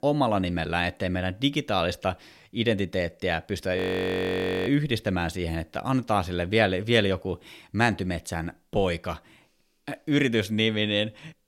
omalla nimellään, ettei meidän digitaalista identiteettiä pystytä yhdistämään siihen, että antaa sille vielä, vielä joku Mäntymetsän poika yritysnimi, niin